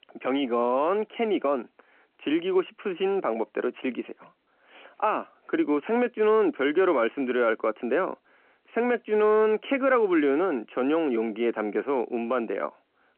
병이건 캔이건 즐기고 싶으신 방법대로 즐기세요. 아 그리고 생맥주는 별개로 말씀드려야 할것 같은데요. 생맥주는 캐그라고 불리는 전용 용기에 담겨서 운반돼요.